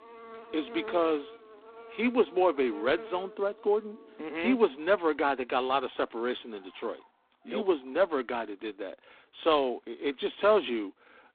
is because he was more of a red zone threat, Gordon. Mm-hmm. He was never a guy that got a lot of separation in Detroit. He yep. was never a guy that did that. So it just tells you